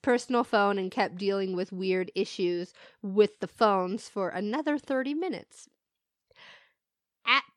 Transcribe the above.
personal phone and kept dealing with weird issues with the phones for another 30 minutes. At